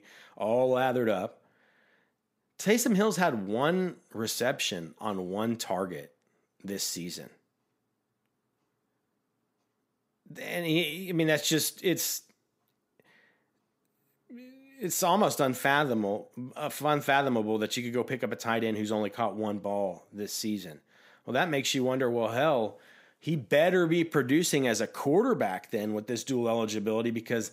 all lathered up. Taysom Hill's had one reception on one target this season. And he I mean that's just it's it's almost unfathomable unfathomable that you could go pick up a tight end who's only caught one ball this season. Well, that makes you wonder well, hell, he better be producing as a quarterback then with this dual eligibility because